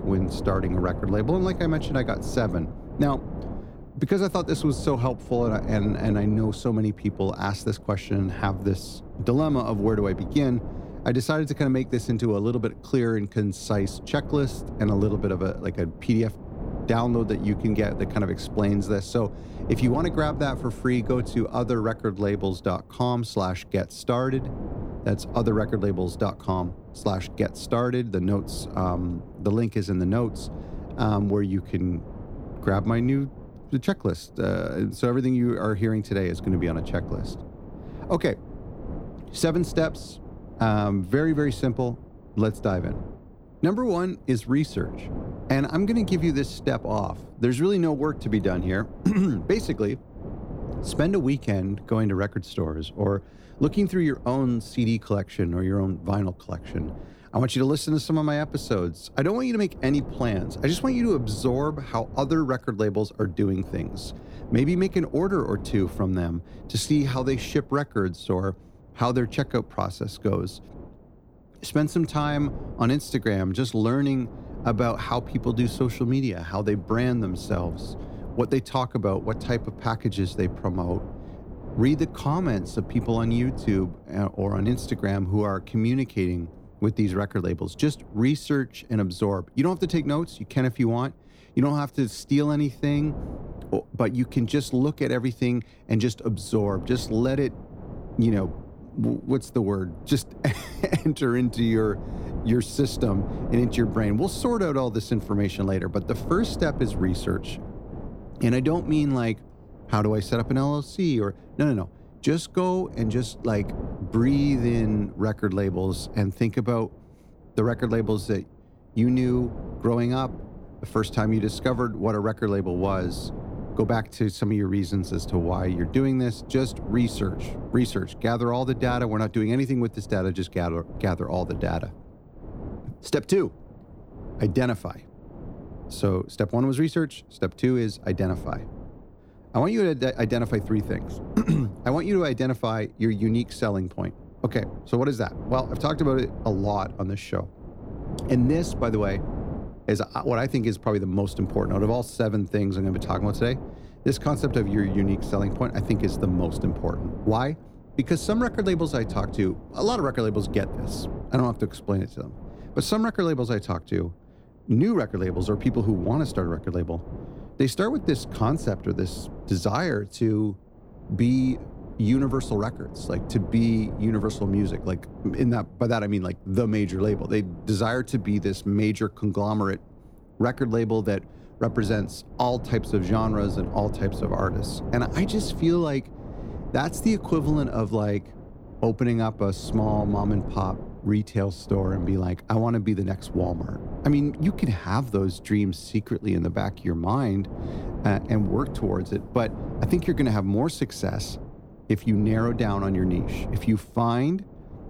when starting a record label, and like I mentioned, I got seven now because i thought this was so helpful and, and, and i know so many people ask this question and have this dilemma of where do i begin i decided to kind of make this into a little bit clear and concise checklist and a little bit of a like a pdf download that you can get that kind of explains this so if you want to grab that for free go to otherrecordlabels.com slash get started that's otherrecordlabels.com slash get started the notes um the link is in the notes um, where you can grab my new the checklist. Uh, so everything you are hearing today is going to be on a checklist. Okay, seven steps. Um, very, very simple. Let's dive in. Number one is research. And I'm going to give you this step off. There's really no work to be done here. Basically, Spend a weekend going to record stores or looking through your own CD collection or your own vinyl collection. I want you to listen to some of my episodes. I don't want you to make any plans. I just want you to absorb how other record labels are doing things. Maybe make an order or two from them to see how they ship records or how their checkout process goes. Spend some time on Instagram just learning about how people do social media, how they brand themselves what they talk about what type of packages they promote read the comments of people on youtube or on instagram who are communicating with these record labels just research and absorb you don't have to take notes you can if you want you don't have to steal anything but you can just look at everything and just absorb just let it you know w- what's the word just enter into your your system and into your brain we'll sort out all this information later but the first step is research and I don't mean like, how do I set up an LLC or no, no, no. Just go and just like breathe in record labels and think about the record labels that you knew growing up. The first time you discovered what a record label was, go back to some of your reasons as to why you're doing this. Just research, research, gather all the data. We're not doing anything with this data, just gather gather all the data. Step two, identify. So, step one was research. Step two is identify. I want you to ad- identify three things. I want you to identify your unique selling point. Okay, so what is that? Well, I've talked about it a lot on this show. And this, by the way, is what I think is probably the most important out of all seven things I'm going to be talking about today. This concept of your unique selling point, I think, is the most important. Why? Because some record labels I talk to, a lot of record labels get this. I don't have to explain it to them, but some record labels I talk to, New record labels, or people who want to start a record label, they start with this concept or this desire to be universal records, like to be universal music. Like, in that, by that, I mean like the major label. They desire to be this major conglomerate record label that represents all types of genres and all types of artists. And I just feel like that's the equivalent of like opening up a small mom and pop retail store and be like, I want to be the next Walmart i mean, you can have those dreams secretly in the back of your mind uh, and work towards it, but i think you're going to have more success if you narrow down on your niche, if you find